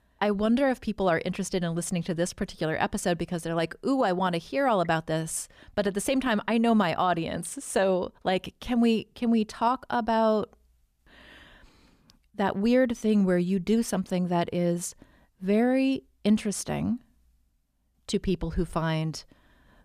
I wonder if people are interested in listening to this particular episode because they're like ooh I want to hear all about this but at the same time I know my audience so like can we can we talk about that weird thing where you do something that is very, Interesting to people who find